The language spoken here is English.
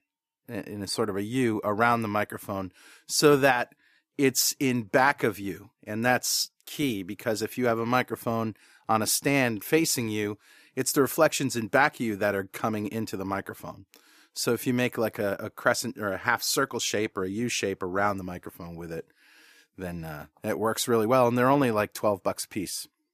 in a sort of a U around the microphone so that it's in back of you. And that's key because if you have a microphone on a stand facing you, it's the reflections in back of you that are coming into the microphone. So if you make like a, a crescent or a half circle shape or a U shape around the microphone with it, then uh, it works really well. And they're only like twelve bucks a piece.